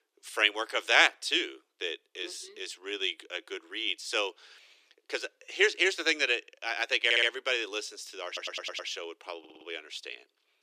framework of that too. That is mm-hmm. is really a good read. So. Because here's, here's the thing that it, I think everybody that listens to our show would probably understand.